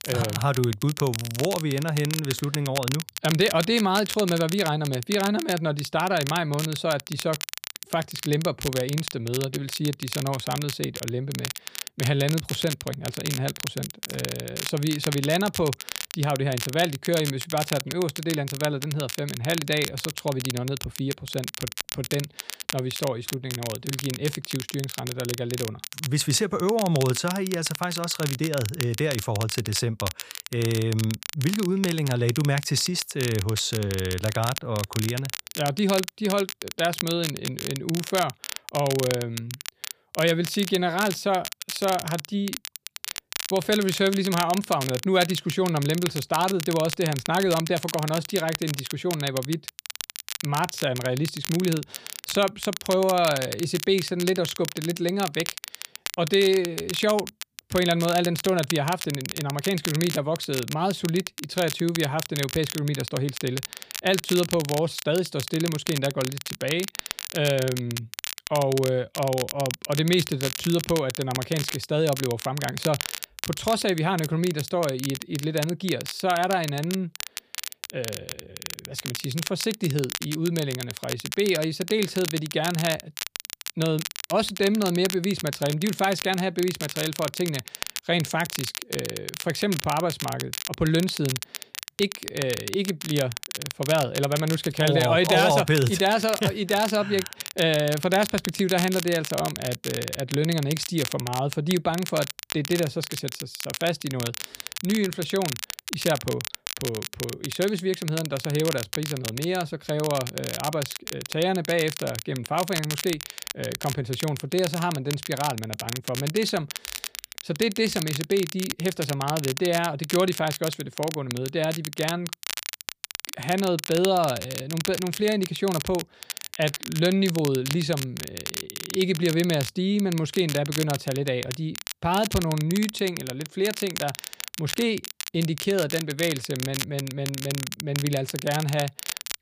Har, øh. har, du et bud på, hvor vi ender henne ved slutningen af året nu? Jamen det, og det er meget i tråd med, hvad vi regner med. Vi regner med, at når de starter i maj måned, så at de så faktisk lemper på hver eneste møde, og det vil sige, at de så når samlet set at lempe med halvandet med procentpoint, altså 1,5 procent. Øh, så, vi, så vi lander på, de har jo det her interval, de kører i, hvis vi bare tager den øverste del af intervallet, den hedder 5,5 i dag, og så tror vi, de når ned på 4 procent på, på den, når vi står i slutningen af året. Det vil give en effektiv styringsrente, der ligger lidt under. Hvis vi ser på øvre området, så har I altså faktisk også revideret øh, der i forhold til december. Øh, hvilke udmeldinger lagde du mærke til sidst øh, hos øh, Lagarde og kollegerne? Ja, de holdt, de holdt deres møde en, en, en uge før, og, øhm, og jeg vil sige generelt, så, så har de, hvor vi Reserve ligesom har omfavnet, at nu er diskussionen om lempelser startet, det var også det, han snakkede om, derfor går han også direkte ind i diskussionen af, hvorvidt marts er en realistisk mulighed, så, så prøver ECB sådan lidt at skubbe det lidt længere væk, og det er sjovt, på en eller anden måde, al den stund, at vi har haft en, en amerikansk økonomi, der er vokset meget solidt i 23, vi har haft en europæisk økonomi, der står helt stille. Alt tyder på, at vores stadig står stille, måske endda går lidt tilbage. Øhm, og, øh, og, og, og det meste, der tyder på, at den amerikanske stadig oplever fremgang. Så på trods af, at vi har en økonomi, der står i et, et lidt andet gear, så er der en anden øh, hvad skal man sige, sådan forsigtighed i udmeldingerne fra ECB, og i særdeleshed vil de gerne have noget også dem noget mere bevismateriale. De vil faktisk gerne have bevismateriale for, at tingene rent faktisk, øh, for eksempel på arbejdsmarkedet og på lønsiden, ikke, øh, ikke bliver forværret, eller hvad man nu skal kalde oh, det. Og i deres, oh, i deres, og i deres objekt, øh, fra deres perspektiv, der handler det altså om, at, øh, at lønningerne ikke stiger for meget, for de er jo bange for, at det er det, der så skal sætte sig fast i noget. Ny inflation, især på, på, på I servicevirksomheden, der så hæver deres priser noget mere, og så kræver øh, arbejdstagerne bagefter, gennem fagforeningen måske, øh, kompensation for det, og så har man den spiral, man er bange for. Men det, som, så det er det, som ECB de hæfter sig meget ved, det er og det gjorde de faktisk også ved det foregående møde, det er, at de vil gerne have noget bedre, øh, nogle, bedre nogle flere indikationer på, at lønniveauet ligesom øh, ikke bliver ved med at stige, men måske endda begynder at tage lidt af. Og de pegede på nogle nye ting, eller lidt flere ting, der måske. Indikeret den bevægelse, men man men, men, men, men vil altså gerne have,